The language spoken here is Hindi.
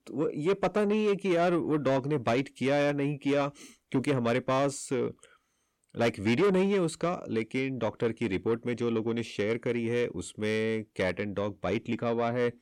वो ये पता नहीं है कि यार वो डॉग ने बाइट किया या नहीं किया क्योंकि हमारे पास लाइक like वीडियो नहीं है उसका लेकिन डॉक्टर की रिपोर्ट में जो लोगों ने शेयर करी है उसमें कैट एंड डॉग बाइट लिखा हुआ है